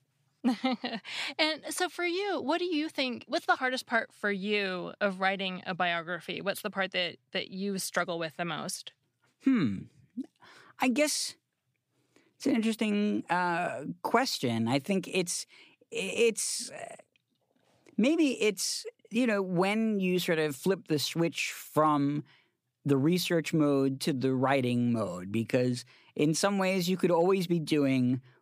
and so for you what do you think what's the hardest part for you of writing a biography what's the part that that you struggle with the most hmm i guess it's an interesting uh, question i think it's it's maybe it's you know when you sort of flip the switch from the research mode to the writing mode because in some ways you could always be doing